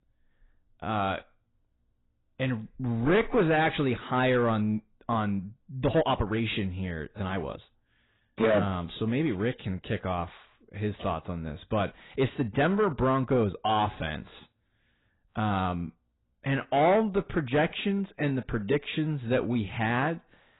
uh, and Rick was actually higher on. On the whole operation here than I was, yeah. Um, so maybe Rick can kick off his thoughts on this. But it's the Denver Broncos offense, um, and all the projections and the predictions that we had